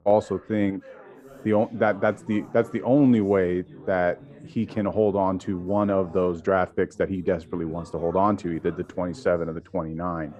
also think the that that's the that's the only way that he can hold on to one of those draft picks that he desperately wants to hold on to either the 27 or the 29